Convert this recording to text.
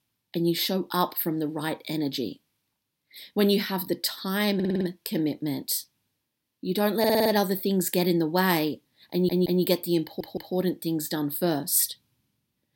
and you show up from the right energy. When you have the time commitment, you don't let other things get in the way and you get the important things done first.